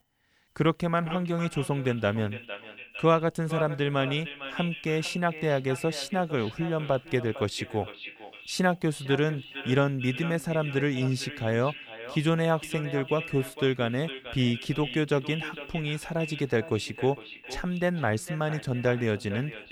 그렇게만 환경이 조성된다면, 그와 같은 사람들만이 함께 신학대학에서 신학을 훈련받게 될 것이고, 신학교수들은 이런 믿음의 사람들을 인식하여 기존의 학생들과 교수들 간의 비기독교적인 학풍이 사라지게 될 것이고, 참된 말씀만이 전달되어지는